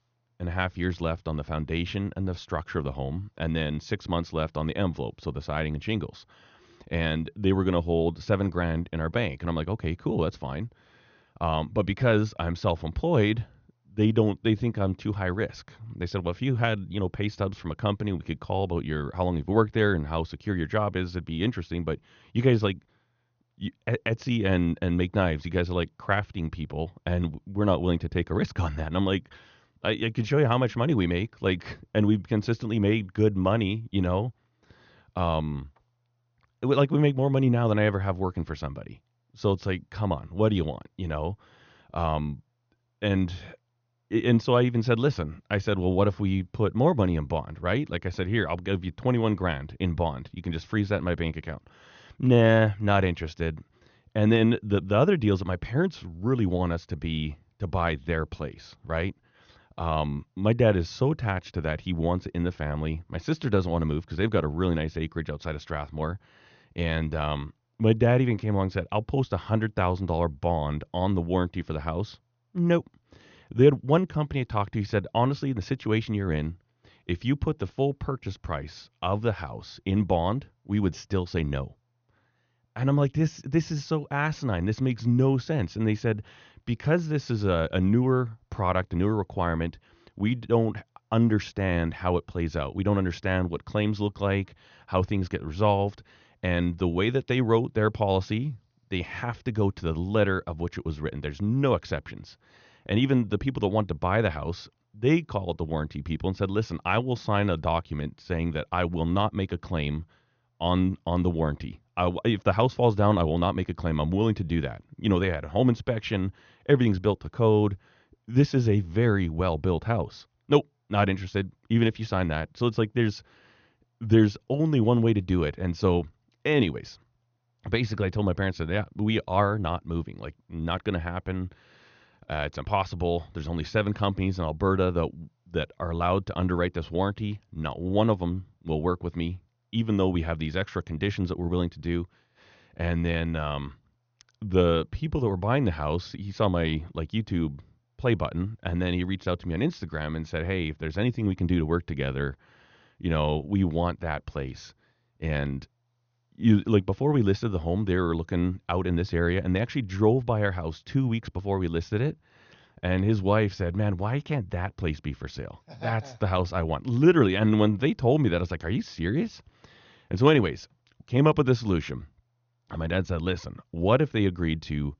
and a half years left on the foundation and the structure of the home, and then six months left on the envelope, so the siding and shingles. And they were going to hold seven grand in our bank. And I'm like, okay, cool, that's fine. Um, but because I'm self employed, they don't. They think I'm too high risk. They said, "Well, if you had, you know, pay stubs from a company, we could call about your how long you've worked there and how secure your job is. It'd be interesting." But you guys, like Etsy and and make knives. You guys are like crafting people, and we're not willing to take a risk on that. And I'm like, I, I could show you how much money we make, like, and we've consistently made good money. You know, um, like we make more money now than I ever have working for somebody. So it's like, come on, what do you want? You know, um, and. And so I even said, "Listen, I said, well, what if we put more money in bond, right? Like I said, here, I'll give you twenty-one grand in bond. You can just freeze that in my bank account." Nah, not interested. And then the the other deals that my parents really want us to be to buy their place, right? Um, my dad is so attached to that he wants it in the family. My sister doesn't want to move because they've got a really nice acreage outside of Strathmore. And um, my dad even came along and said, "I'll post a hundred thousand dollar bond on the warranty for the house." Nope. They had one company I talked to. He said, "Honestly, in the situation you're in, if you put the full purchase price of the house in bond, we would still say no." And I'm like, "This, this is so asinine. This makes no sense." And they said, "Because this is a, a newer product, a newer requirement, we don't understand how it plays out. We don't understand what claims look like, how things get resolved, and the way that they wrote their policy, they have to go to the letter of which it was written. There's no exceptions." And even the people that want to buy the house, they called the warranty people, and said, "Listen, I will sign a document saying that I will not make a claim on on the warranty. I, if the house falls down, I will not make a claim. I'm willing to do that. You know, they had a home inspection. Everything's built to code. This is a very well built house. Nope, not interested. Even if you sign that, so it's like there's there's only one way to do it. And so, anyways, basically, I told my parents that yeah, we are not moving. Like, not gonna happen." Uh, it's impossible. There's only seven companies in Alberta that that are allowed to underwrite this warranty. Not one of them will work with me, even though we have these extra conditions that we're willing to do. And then um, the people that were buying the house, he saw my like YouTube play button, and then he reached out to me on Instagram and said, "Hey, if there's anything we can do to work together, you know, we want that place." And you like before we listed the home, they were looking out in this area and they actually drove by our house two weeks before we listed it. And his wife said, Man, why can't that place be for sale? That's the house I want. Literally. And when they told me that, I was like, Are you serious? And so, anyways, came up with a solution. And my dad said, Listen, what if they agreed to